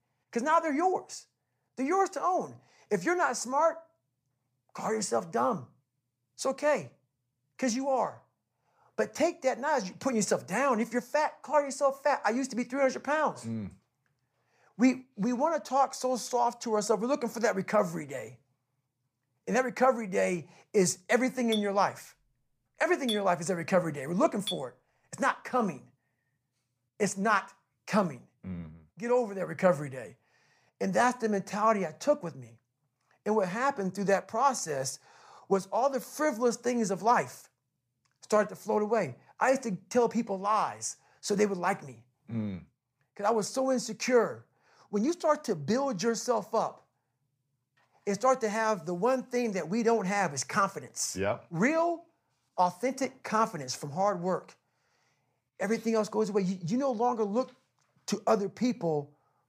because now they're yours. They're yours to own. If you're not smart, call yourself dumb. It's okay, because you are. But take that not as you're putting yourself down. If you're fat, call yourself fat. I used to be 300 pounds. Mm. We, we want to talk so soft to ourselves. We're looking for that recovery day. And that recovery day is everything in your life. Everything in your life is a recovery day. We're looking for it. It's not coming. It's not coming. Mm-hmm. Get over that recovery day. And that's the mentality I took with me. And what happened through that process was all the frivolous things of life. Started to float away. I used to tell people lies so they would like me because mm. I was so insecure. When you start to build yourself up, and start to have the one thing that we don't have is confidence—real, yep. authentic confidence from hard work—everything else goes away. You, you no longer look to other people